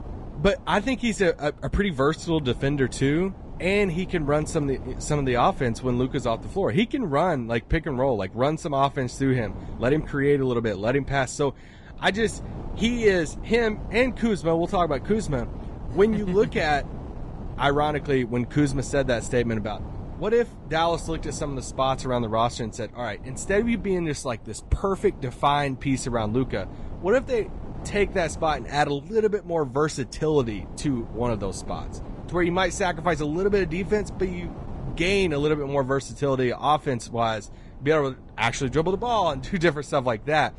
but I think he's a, a a pretty versatile defender too, and he can run some of the some of the offense when Luca's off the floor. He can run like pick and roll, like run some offense through him, let him create a little bit, let him pass. So I just he is him and Kuzma, we'll talk about Kuzma. When you look at ironically, when Kuzma said that statement about what if Dallas looked at some of the spots around the roster and said, All right, instead of you being just like this perfect defined piece around Luca, what if they Take that spot and add a little bit more versatility to one of those spots, to where you might sacrifice a little bit of defense, but you gain a little bit more versatility offense-wise. You'd be able to actually dribble the ball and do different stuff like that.